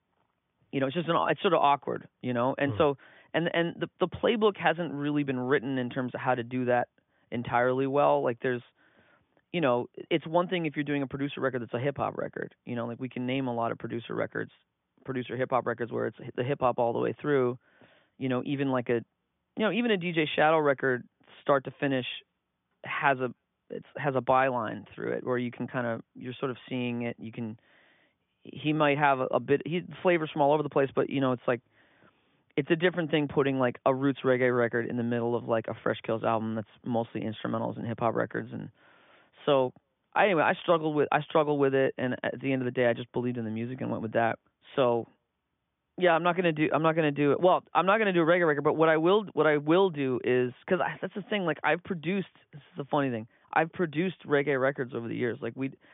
you know it's just an, it's sort of awkward you know and right. so and and the the playbook hasn't really been written in terms of how to do that entirely well like there's you know it's one thing if you're doing a producer record that's a hip hop record you know like we can name a lot of producer records Producer hip hop records where it's the hip hop all the way through, you know, even like a, you know, even a DJ Shadow record start to finish has a, it's, has a byline through it where you can kind of, you're sort of seeing it. You can, he might have a, a bit, he flavors from all over the place, but you know, it's like, it's a different thing putting like a roots reggae record in the middle of like a Fresh Kills album that's mostly instrumentals and hip hop records. And so, I, anyway, I struggled with, I struggled with it. And at the end of the day, I just believed in the music and went with that so yeah i'm not gonna do i'm not gonna do it well i'm not gonna do a reggae record but what i will what i will do is because that's the thing like i've produced this is the funny thing i've produced reggae records over the years like we